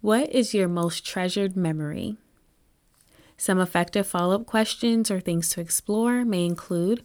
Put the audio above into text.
What is your most treasured memory? Some effective follow up questions or things to explore may include